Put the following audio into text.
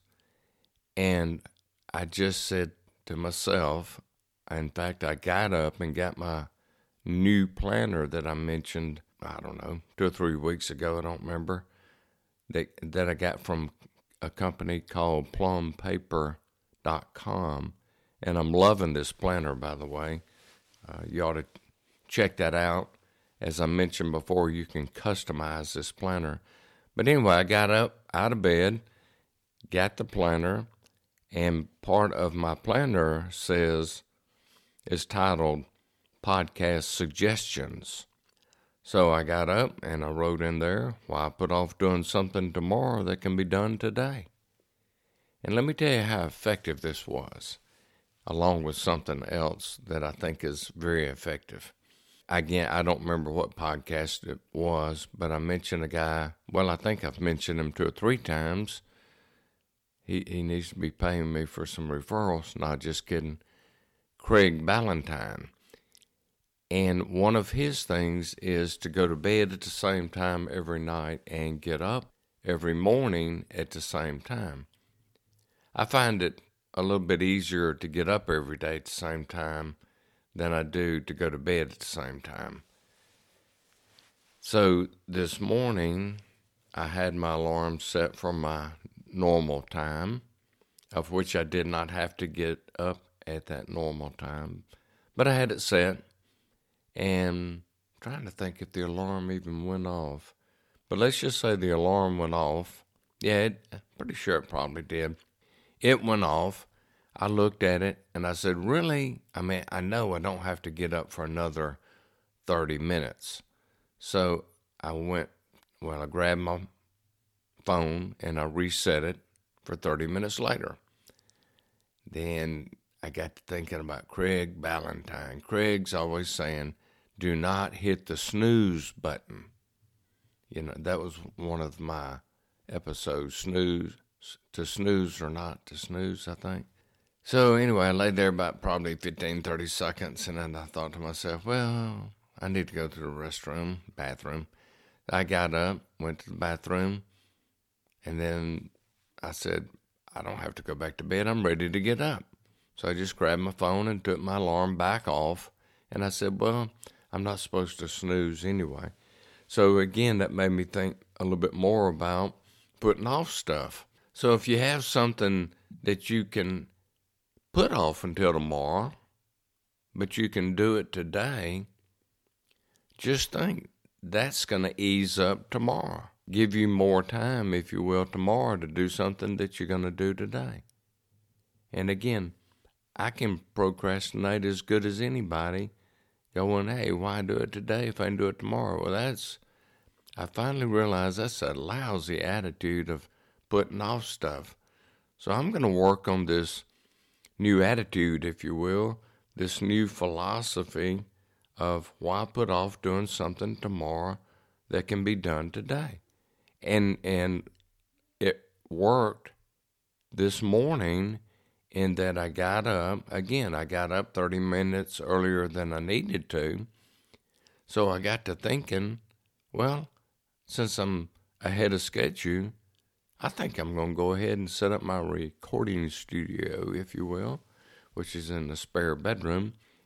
And I just said to myself, In fact, I got up and got my new planner that I mentioned, I don't know, two or three weeks ago, I don't remember. That, that I got from a company called PlumPaper.com, and I'm loving this planner. By the way, uh, you ought to check that out. As I mentioned before, you can customize this planner. But anyway, I got up out of bed, got the planner, and part of my planner says is titled "Podcast Suggestions." So I got up and I wrote in there why well, I put off doing something tomorrow that can be done today. And let me tell you how effective this was, along with something else that I think is very effective. Again, I don't remember what podcast it was, but I mentioned a guy. Well, I think I've mentioned him two or three times. He, he needs to be paying me for some referrals. Not just kidding. Craig Ballantyne. And one of his things is to go to bed at the same time every night and get up every morning at the same time. I find it a little bit easier to get up every day at the same time than I do to go to bed at the same time. So this morning, I had my alarm set for my normal time, of which I did not have to get up at that normal time, but I had it set and I'm trying to think if the alarm even went off but let's just say the alarm went off yeah it, I'm pretty sure it probably did it went off i looked at it and i said really i mean i know i don't have to get up for another 30 minutes so i went well i grabbed my phone and i reset it for 30 minutes later then i got to thinking about craig ballantine craig's always saying do not hit the snooze button. You know, that was one of my episodes, Snooze, to snooze or not to snooze, I think. So, anyway, I lay there about probably 15, 30 seconds, and then I thought to myself, well, I need to go to the restroom, bathroom. I got up, went to the bathroom, and then I said, I don't have to go back to bed. I'm ready to get up. So, I just grabbed my phone and took my alarm back off, and I said, well, I'm not supposed to snooze anyway. So, again, that made me think a little bit more about putting off stuff. So, if you have something that you can put off until tomorrow, but you can do it today, just think that's going to ease up tomorrow, give you more time, if you will, tomorrow to do something that you're going to do today. And again, I can procrastinate as good as anybody went, hey why do it today if i can do it tomorrow well that's i finally realized that's a lousy attitude of putting off stuff so i'm going to work on this new attitude if you will this new philosophy of why put off doing something tomorrow that can be done today and and it worked this morning and that I got up again, I got up thirty minutes earlier than I needed to. So I got to thinking, well, since I'm ahead of schedule, I think I'm gonna go ahead and set up my recording studio, if you will, which is in the spare bedroom,